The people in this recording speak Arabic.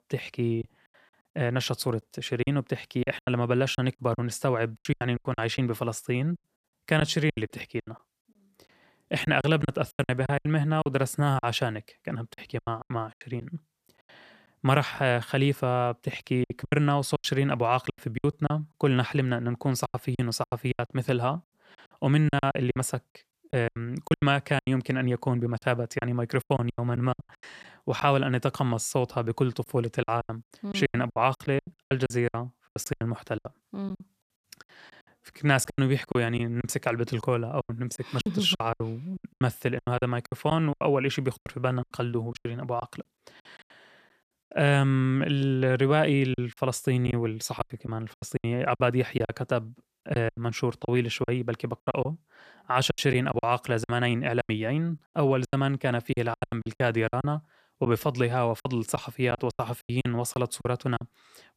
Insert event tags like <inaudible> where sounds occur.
بتحكي نشرت صورة شيرين وبتحكي إحنا لما بلشنا نكبر ونستوعب شو يعني نكون عايشين بفلسطين كانت شيرين اللي بتحكي لنا إحنا أغلبنا تأثرنا بهاي المهنة ودرسناها عشانك كانها بتحكي مع, ما مع ما شيرين مرح خليفة بتحكي كبرنا وصوت شيرين أبو عاقلة في بيوتنا كلنا حلمنا أن نكون صحفيين وصحفيات مثلها ومنا اللي مسك كل ما كان يمكن أن يكون بمثابة يعني ميكروفون يوما ما وحاول أن يتقمص صوتها بكل طفولة العالم مم. شيرين أبو عاقلة الجزيرة فلسطين المحتلة في الناس كانوا بيحكوا يعني نمسك علبة الكولا أو نمسك مشط الشعر <applause> ونمثل أنه هذا مايكروفون وأول إشي بيخطر في بالنا نقلده شيرين أبو عاقلة الروائي الفلسطيني والصحفي كمان الفلسطيني عباد يحيى كتب منشور طويل شوي بل كي بقرأه عاش شيرين أبو عاقلة زمانين إعلاميين أول زمن كان فيه العالم بالكاد يرانا وبفضلها وفضل صحفيات وصحفيين وصلت صورتنا